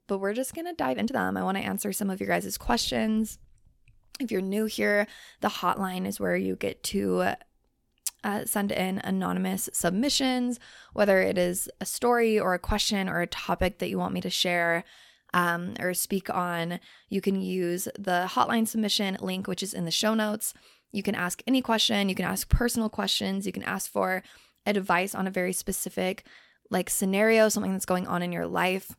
but we're just going to dive into them. I want to answer some of your guys' questions. If you're new here, the hotline is where you get to uh, send in anonymous submissions, whether it is a story or a question or a topic that you want me to share um, or speak on. You can use the hotline submission link, which is in the show notes. You can ask any question. You can ask personal questions. You can ask for advice on a very specific, like scenario, something that's going on in your life,